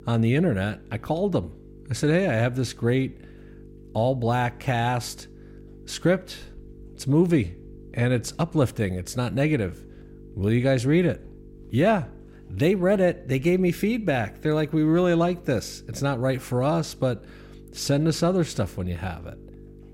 on the internet. I called him. I said, Hey, I have this great all black cast script. It's a movie and it's uplifting, it's not negative. Will you guys read it? Yeah. They read it. They gave me feedback. They're like, We really like this. It's not right for us, but send us other stuff when you have it.